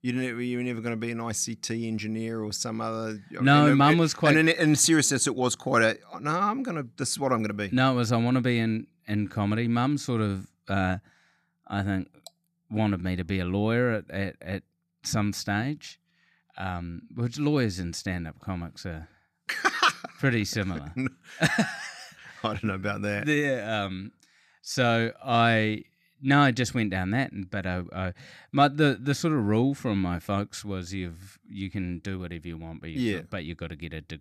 You, didn't, you were never going to be an ICT engineer or some other. I no, mean, mum no, it, was quite. And in, in seriousness, it was quite a. No, I'm going to. This is what I'm going to be. No, it was. I want to be in in comedy. Mum sort of, uh, I think, wanted me to be a lawyer at at, at some stage. Um, which lawyers in stand up comics are? Pretty similar. I don't know about that. Yeah. um, so I no, I just went down that. But I, I, my the the sort of rule from my folks was you you can do whatever you want, but you've yeah. got, but you've got to get a